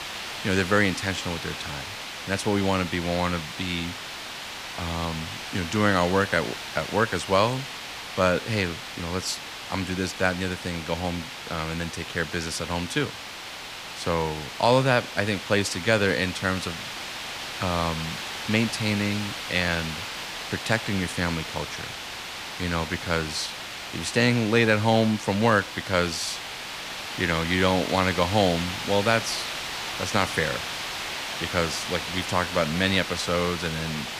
You know, they're very intentional with their time, and that's what we want to be. We want to be. Um, you know, doing our work at at work as well, but hey, you know, let's I'm gonna do this, that, and the other thing, and go home, um, and then take care of business at home too. So all of that, I think, plays together in terms of um, maintaining and protecting your family culture. You know, because if you're staying late at home from work because you know you don't want to go home, well, that's that's not fair because, like we've talked about in many episodes, and then.